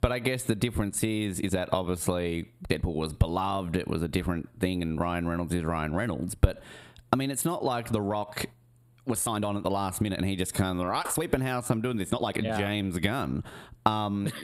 but I guess the difference is is that obviously Deadpool was beloved, it was a different thing, and Ryan Reynolds is Ryan Reynolds. But I mean it's not like the rock was signed on at the last minute and he just kind of right, sweeping house, I'm doing this. Not like yeah. James Gunn. Um,